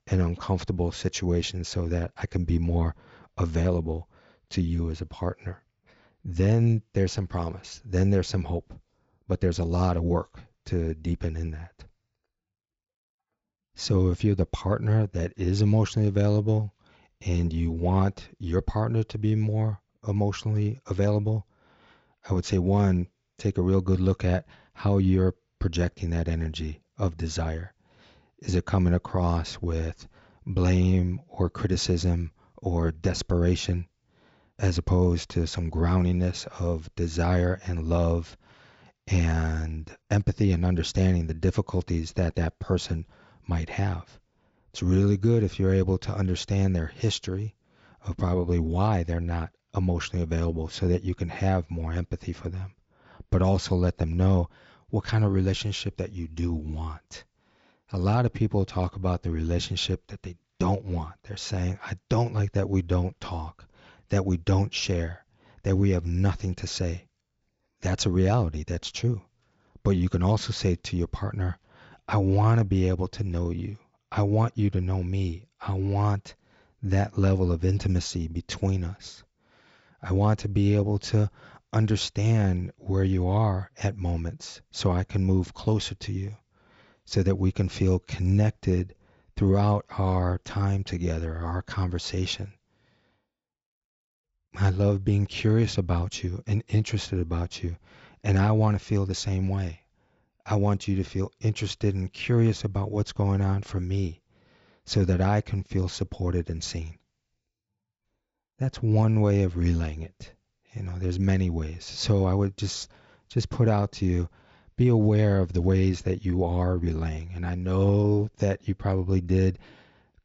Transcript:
in uncomfortable situations so that I can be more available to you as a partner. Then there's some promise. Then there's some hope. But there's a lot of work to deepen in that. So if you're the partner that is emotionally available, and you want your partner to be more emotionally available i would say one take a real good look at how you're projecting that energy of desire is it coming across with blame or criticism or desperation as opposed to some groundiness of desire and love and empathy and understanding the difficulties that that person might have it's really good if you're able to understand their history of probably why they're not emotionally available so that you can have more empathy for them, but also let them know what kind of relationship that you do want. A lot of people talk about the relationship that they don't want. They're saying, I don't like that we don't talk, that we don't share, that we have nothing to say. That's a reality. That's true. But you can also say to your partner, I want to be able to know you. I want you to know me. I want that level of intimacy between us. I want to be able to understand where you are at moments so I can move closer to you, so that we can feel connected throughout our time together, our conversation. I love being curious about you and interested about you, and I want to feel the same way. I want you to feel interested and curious about what's going on for me so that I can feel supported and seen. That's one way of relaying it. You know, there's many ways. So I would just just put out to you, be aware of the ways that you are relaying. And I know that you probably did